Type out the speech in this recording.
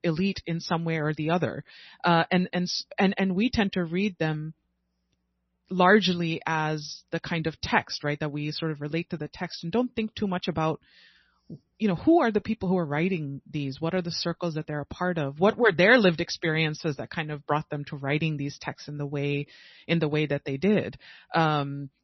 elite in some way or the other uh, and, and and and we tend to read them largely as the kind of text right that we sort of relate to the text and don 't think too much about. You know who are the people who are writing these? What are the circles that they're a part of? What were their lived experiences that kind of brought them to writing these texts in the way, in the way that they did? Um,